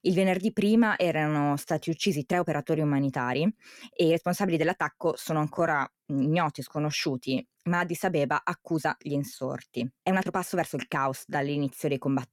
Il venerdì prima erano stati uccisi tre operatori umanitari e i responsabili dell'attacco sono ancora ignoti e sconosciuti, ma Addis Abeba accusa gli insorti. È un altro passo verso il caos dall'inizio dei